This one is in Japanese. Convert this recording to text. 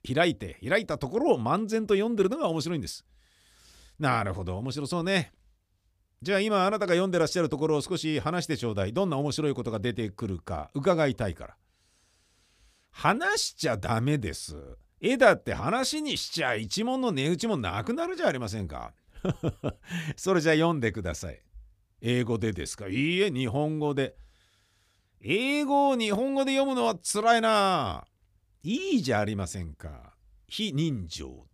開いて開いたところを漫然と読んでるのが面白いんですなるほど面白そうねじゃあ今あなたが読んでらっしゃるところを少し話してちょうだいどんな面白いことが出てくるか伺いたいから話しちゃダメです絵だって話にしちゃ一文の値打ちもなくなるじゃありませんか それじゃあ読んでください英語でですかいいえ、日本語で。英語を日本語で読むのはつらいな。いいじゃありませんか。非人情